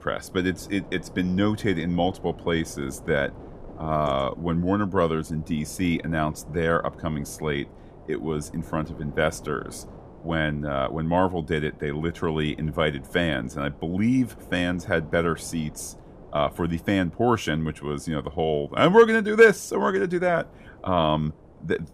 but it's it it's been noted in multiple places that uh when Warner Brothers in DC announced their upcoming slate, it was in front of investors. When uh when Marvel did it, they literally invited fans. And I believe fans had better seats. Uh, for the fan portion, which was, you know, the whole, and we're going to do this, and we're going to do that. Um, th-